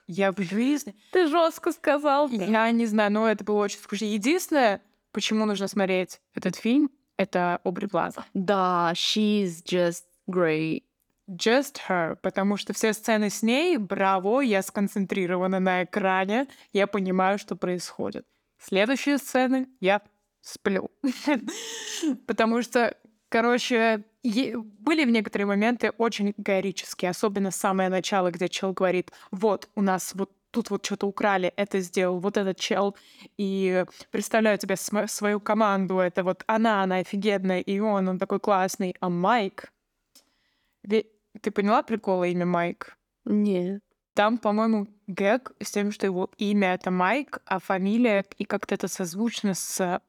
Я в жизни. Ты жестко сказал. Я не знаю, но это было очень скучно. Единственное, почему нужно смотреть этот фильм, это Обри глаза. Да, she's just great, just her, потому что все сцены с ней. Браво, я сконцентрирована на экране, я понимаю, что происходит. Следующие сцены я сплю, потому что. Короче, е- были в некоторые моменты очень горические, особенно самое начало, где чел говорит, вот, у нас вот тут вот что-то украли, это сделал вот этот чел, и представляю тебе см- свою команду, это вот она, она офигенная, и он, он такой классный, а Майк... Ви- ты поняла приколы имя Майк? Нет. Там, по-моему, гэг с тем, что его имя — это Майк, а фамилия, и как-то это созвучно с